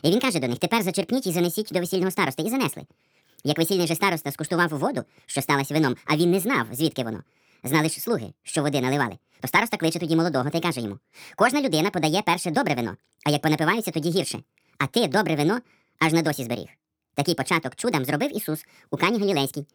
І він каже до них Тепер зачерпніть і занесіть до весільного старости, і занесли. Як весільний же староста скуштував воду, що сталася вином, а він не знав, звідки воно, знали ж слуги. Що води наливали. То староста кличе тоді молодого та й каже йому кожна людина подає перше добре вино, а як понапиваються, тоді гірше. А ти добре вино аж на досі зберіг. Такий початок чудом зробив Ісус у Кані Галілейській